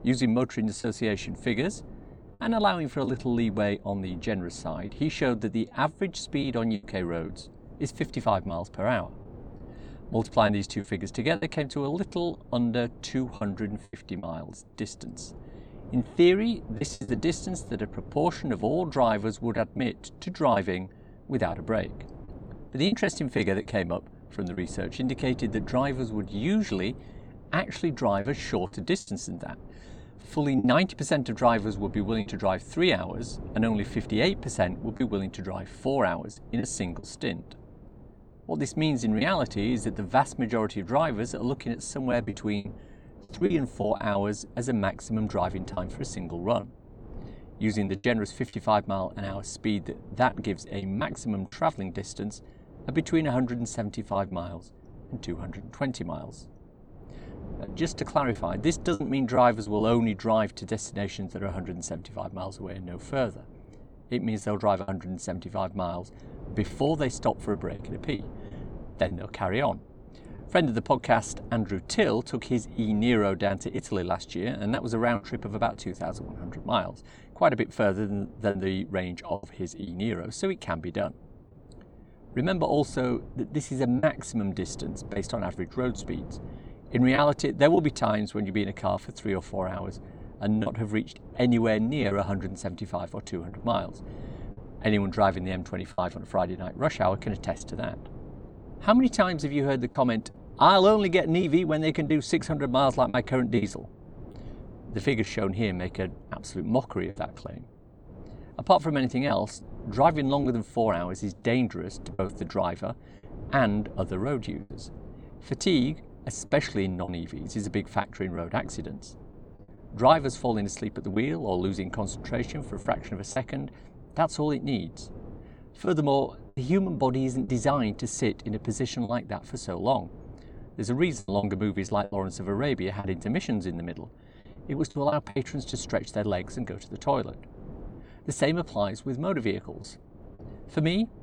Using Motoring Association figures and allowing for a little leeway on the generous side, he showed that the average speed on UK roads is 55 miles per hour. Multiplying these two figures together came to a little under 250 miles distance. In theory, this is the distance that a proportion of all drivers would admit to driving without a break. But the interesting figure that came up. From the research indicated that drivers would usually actually drive a shorter distance than that. Fully 90% of drivers would be willing to drive three hours, and only 58% would be willing to drive four hours in a single stint. What this means in reality is that the vast majority of drivers are looking at somewhere between three and four hours as a maximum driving time for a single run. Using the generous 55 mile an hour speed that gives a maximum travelling distance are between 175 miles and 220 miles uh, just to clarify this doesn't mean drivers will only drive to destinations that are 175 miles away and no further it means they'll drive 175 miles before they stop for a break at a p then they'll carry on friend of the podcast andrew till took his e-nero down to italy last year and that was a round trip of about 2100 miles quite a bit further than, than the range of his e-nero so it can be done Remember also that this is a maximum distance based on average road speeds. In reality, there will be times when you'll be in a car for three or four hours and not have reached anywhere near 175 or 200 miles. Anyone driving the M25 on a Friday night rush hour can attest to that. How many times have you heard the comment, I'll only get an EV when they can do 600 miles like my current diesel? The figures shown here make an absolute mockery of that claim. Apart from anything else, driving longer than four hours is dangerous to both the driver and other road users. Fatigue, especially in non EVs, is a big factor in road accidents. Drivers falling asleep at the wheel or losing concentration for a fraction of a second, that's all it needs. Furthermore, the human body isn't designed to sit in a position like that for so long. There's a reason longer movies like Lawrence of Arabia had intermissions in the middle it was to allow patrons to stretch their legs and go to the toilet the same applies with motor vehicles for me